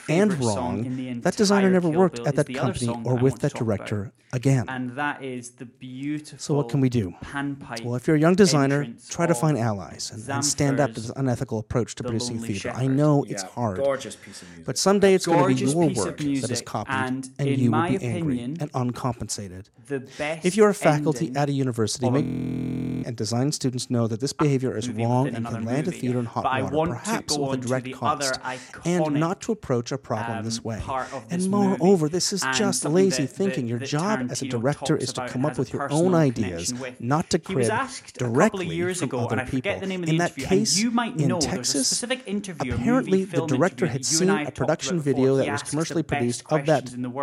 and wrong, that designer never worked at that company or with that director again. So, what can we do? Well, if you're a young designer, try to find allies and, and stand up to this unethical approach to producing theater. I know it's hard, but someday it's going to be your work that is copied, and you will be angry and uncompensated. If you are a faculty at a university, make and design students know that this behavior is wrong and can land a theater in hot water, perhaps with a direct cost, and not to approach a problem this way. And moreover, this is just lazy thinking. Your job as a director is to come up with your own ideas, not to crib directly from other people. In that case, in Texas, apparently the director had seen a production video that was commercially produced of that.